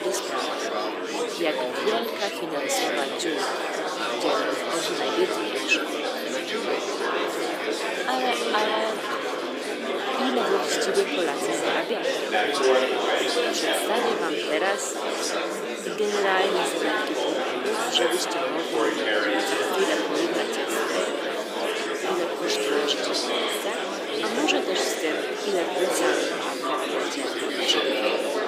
sprawy, jak wielka finansowa dziura dzieli ich od najbiedniejszych. Ale, ale, ile właściwie Polacy zarabiają? Przedstawię Wam teraz generalnie zarobki Polaków, żebyście mogli za chwilę porównać je z tym, ile kosztuje życie w Polsce, a może też z tym, ile Wy sami zarabiacie w Waszych krajach.